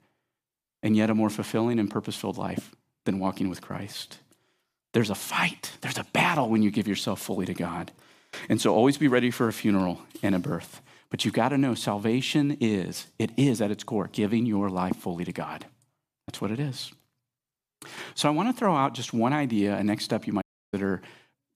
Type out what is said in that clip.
and yet a more fulfilling and purpose filled life than walking with Christ. There's a fight, there's a battle when you give yourself fully to God. And so always be ready for a funeral and a birth. But you've got to know salvation is, it is at its core, giving your life fully to God. That's what it is. So I want to throw out just one idea, a next step you might consider.